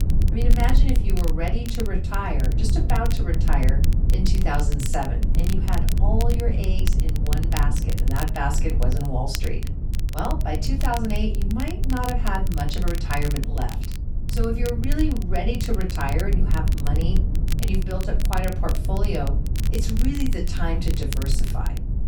I mean, imagine if you were ready to retire, just about to retire in 2007, and you had all your eggs in one basket, and that basket was in Wall Street. Well, by 2008, you might not have had much of a retirement left. So if you're really ready to retire and you have money and you've built up quite a portfolio, it's really the time to diversify.